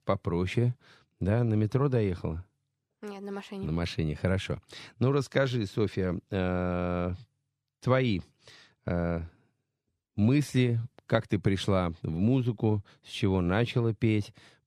попроще. Да, на метро доехала? Нет, на машине. На машине, хорошо. Ну, расскажи, Софья, твои мысли, как ты пришла в музыку, с чего начала петь?